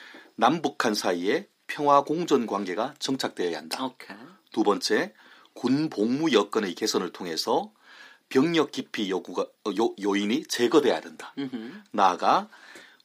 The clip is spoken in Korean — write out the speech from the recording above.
남북한 사이에 평화공존 관계가 정착되어야 한다 오케이. 두 번째 군 복무 여건의 개선을 통해서 병력 깊이 요구가 요, 요인이 제거돼야 된다 음흠. 나아가